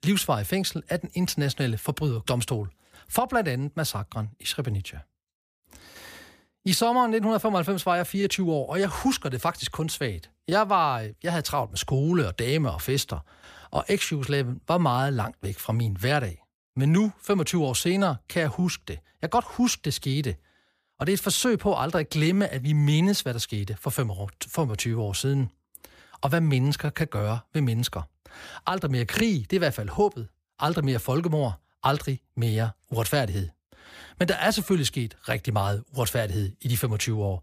livsvarig fængsel af den internationale forbryderdomstol for blandt andet massakren i Srebrenica. I sommeren 1995 var jeg 24 år, og jeg husker det faktisk kun svagt. Jeg, var, jeg havde travlt med skole og dame og fester, og x var meget langt væk fra min hverdag. Men nu, 25 år senere, kan jeg huske det. Jeg kan godt huske, det skete. Og det er et forsøg på aldrig at glemme, at vi mindes, hvad der skete for 25 år, 25 år siden. Og hvad mennesker kan gøre ved mennesker. Aldrig mere krig, det er i hvert fald håbet. Aldrig mere folkemord, aldrig mere uretfærdighed. Men der er selvfølgelig sket rigtig meget uretfærdighed i de 25 år,